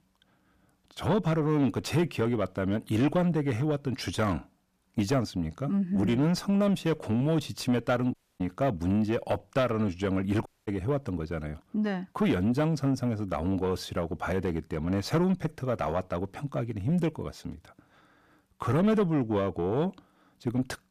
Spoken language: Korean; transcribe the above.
저 발언은 그제기억이맞다면 일관되게 해 왔던 주장이지 않습니까? 음흠. 우리는 성남시의 공모 지침에 따른 것이니까 문제 없다라는 주장을 일관되게 해 왔던 거잖아요. 네. 그 연장선상에서 나온 것이라고 봐야 되기 때문에 새로운 팩트가 나왔다고 평가하기는 힘들 것 같습니다. 그럼에도 불구하고 지금